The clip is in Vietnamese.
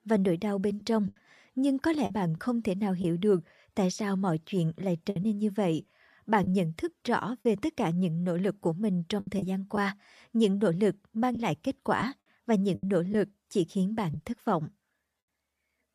và nỗi đau bên trong. Nhưng có lẽ bạn không thể nào hiểu được Tại sao mọi chuyện lại trở nên như vậy? Bạn nhận thức rõ về tất cả những nỗ lực của mình trong thời gian qua, những nỗ lực mang lại kết quả và những nỗ lực chỉ khiến bạn thất vọng.